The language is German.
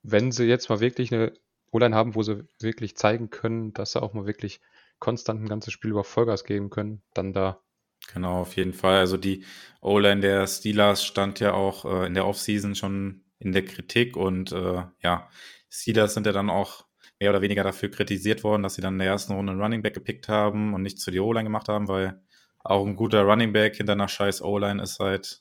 wenn sie jetzt mal wirklich eine O-Line haben, wo sie wirklich zeigen können, dass sie auch mal wirklich konstant ein ganzes Spiel über Vollgas geben können, dann da. Genau, auf jeden Fall. Also die O-Line der Steelers stand ja auch äh, in der Offseason schon in der Kritik und äh, ja, Steelers sind ja dann auch mehr oder weniger dafür kritisiert worden, dass sie dann in der ersten Runde einen Running Back gepickt haben und nicht zu die O-Line gemacht haben, weil auch ein guter Running Back hinter einer scheiß O-Line ist halt,